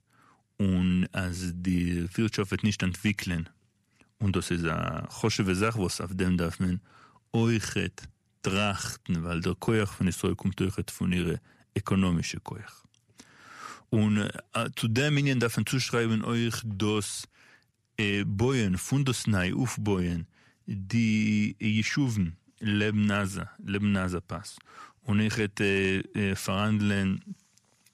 Und als die Wirtschaft nicht entwickeln. Und das ist das große sachwass auf dem darf man drachten trachten, weil der Koyach von Israel kommt von ihrer ökonomischen Koyach. Und zu dem in ihr darf zuschreiben, euch das Boyen, Fundus neu aufbäumen, die Jesuven, die Nasser, Leben Pass. Und ich hätte verhandeln,